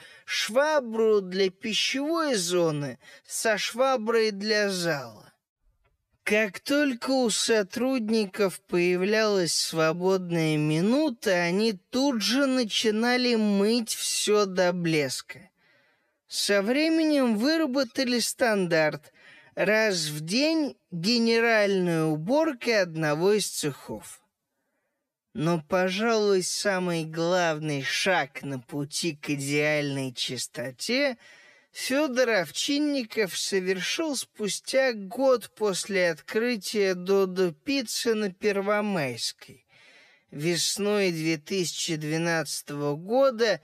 швабру для пищевой зоны со шваброй для зала. Как только у сотрудников появлялась свободная минута, они тут же начинали мыть все до блеска со временем выработали стандарт раз в день генеральной уборки одного из цехов. Но, пожалуй, самый главный шаг на пути к идеальной чистоте Федор Овчинников совершил спустя год после открытия «Доду Пиццы» на Первомайской. Весной 2012 года